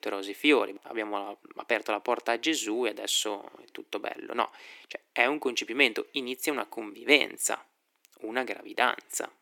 rose e fiori, abbiamo aperto la porta a Gesù e adesso è tutto bello, no? Cioè. È un concepimento, inizia una convivenza, una gravidanza,